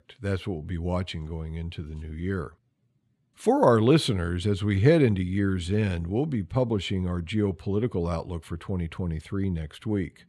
That's what we'll be watching going into the new year. For our listeners, as we head into year's end, we'll be publishing our geopolitical outlook for 2023 next week.